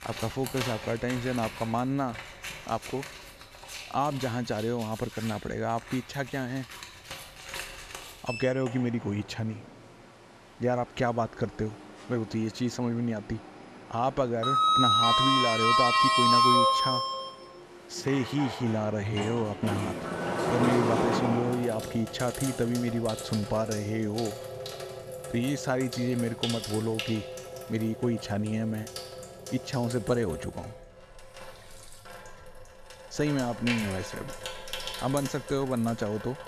आपका फोकस आपका अटेंशन आपका मानना आपको आप जहाँ चाह रहे हो वहाँ पर करना पड़ेगा आपकी इच्छा क्या है आप कह रहे हो कि मेरी कोई इच्छा नहीं यार आप क्या बात करते हो मेरे को तो ये चीज़ समझ में नहीं आती आप अगर अपना हाथ भी हिला रहे हो तो आपकी कोई ना कोई इच्छा से ही हिला रहे हो अपना हाथ अगर मेरी बातें सुन रहे हो ये आपकी इच्छा थी तभी मेरी बात सुन पा रहे हो तो ये सारी चीज़ें मेरे को मत बोलो कि मेरी कोई इच्छा नहीं है मैं इच्छाओं से परे हो चुका हूँ सही में आप नहीं हो ऐसे अभी हाँ बन सकते हो बनना चाहो तो